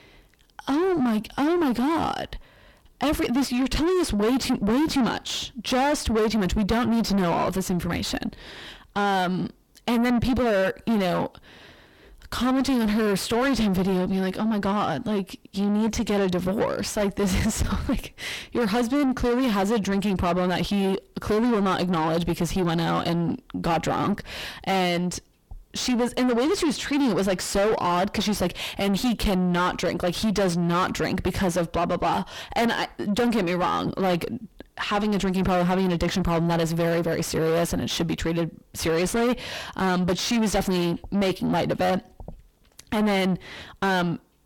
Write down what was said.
oh my oh my god every this you're telling us way too way too much just way too much we don't need to know all of this information um and then people are you know commenting on her storytime video being like oh my god like you need to get a divorce like this is like your husband clearly has a drinking problem that he clearly will not acknowledge because he went out and got drunk and she was in the way that she was treating it was like so odd because she's like and he cannot drink like he does not drink because of blah blah blah and i don't get me wrong like having a drinking problem having an addiction problem that is very very serious and it should be treated seriously um, but she was definitely making light of it and then um,